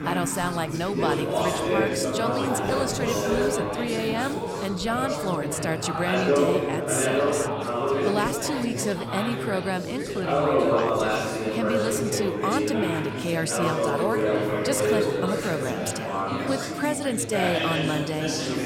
I Don't Sound Like Nobody with Rich Parks, Jolene's Illustrated Blues at 3 a.m., and John Florence starts your brand new day at 6. The last two weeks of any program, including radioactive, can be listened to on demand at krcl.org. Just click on the Programs tab. With President's Day on Monday,